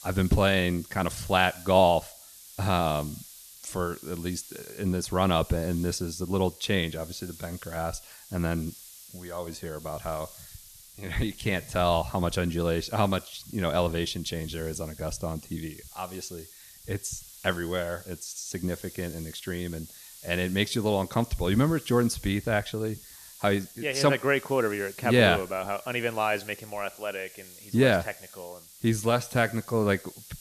i've been playing kind of flat golf um for at least in this run-up and this is a little change obviously the bent grass and then we always hear about how you, know, you can't tell how much undulation, how much you know elevation change there is on Augusta on TV. Obviously, it's everywhere. It's significant and extreme, and and it makes you a little uncomfortable. You remember Jordan Spieth actually? How he's, yeah, he had a great quote over here at Kapalua yeah. about how uneven lies make him more athletic and he's yeah. less technical. And- he's less technical. Like